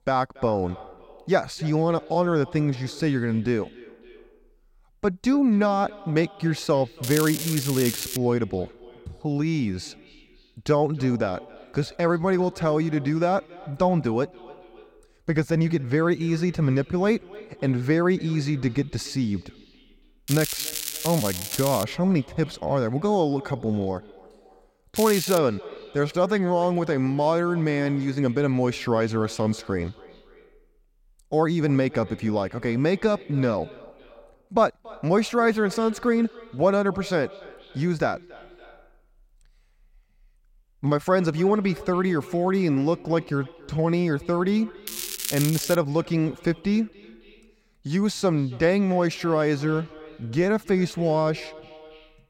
backbone. Yes, you want to honor the things you say you're going to do. But do not make yourself very easily exploitable. Please don't do that because everybody will tell you to do that. Don't do it because then you get very easy to manipulate and very easy to get deceived. Next, oh my gosh, how many tips are there? We'll go a, little, a couple more. 27. There's nothing wrong with a modern man using a bit of moisturizer or sunscreen, or even makeup if you like. Okay, makeup, no. But moisturizer and sunscreen, 100%. Use that my friends, if you want to be 30 or 40 and look like you're 20 or 30, and instead of looking 50, use some dang moisturizer, get a face wash,